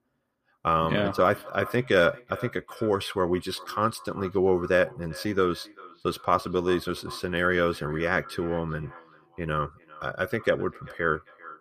Um yeah. and so I th- I think a I think a course where we just constantly go over that and see those those possibilities, those scenarios and react to them and, you know, I, I think that would prepare